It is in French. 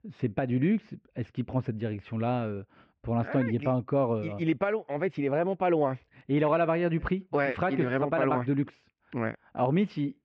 ce pas du luxe. Est-ce qu'il prend cette direction-là? Euh, pour l'instant, ouais, il n'y est, euh... est pas encore. Il n'est pas loin. En fait, il n'est vraiment pas loin. Et il aura la barrière du prix. Il ouais, fera que il vraiment pas, pas la marque loin. de luxe. Hormis